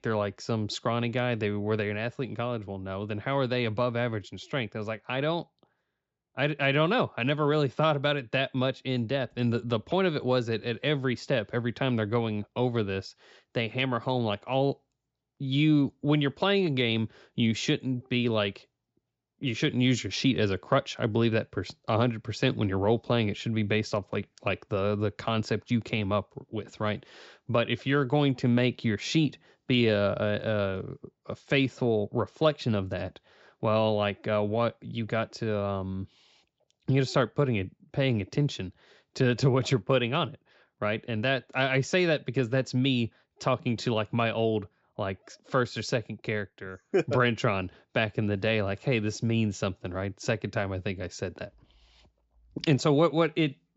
They're like some scrawny guy. They were they an athlete in college? Well, no. Then how are they above average in strength? I was like, I don't. I, I don't know I never really thought about it that much in depth and the, the point of it was that at every step every time they're going over this they hammer home like all you when you're playing a game you shouldn't be like you shouldn't use your sheet as a crutch I believe that per, 100% when you're role playing it should be based off like like the the concept you came up with right but if you're going to make your sheet be a a, a, a faithful reflection of that, well like uh, what you got to um, you gotta start putting it paying attention to, to what you're putting on it right and that I, I say that because that's me talking to like my old like first or second character Brentron, back in the day like hey this means something right second time i think i said that and so what what it